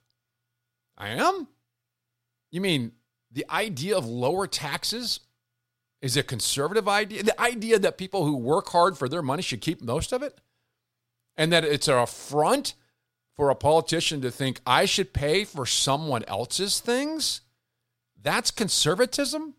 i am you mean the idea of lower taxes is a conservative idea the idea that people who work hard for their money should keep most of it and that it's an affront for a politician to think i should pay for someone else's things that's conservatism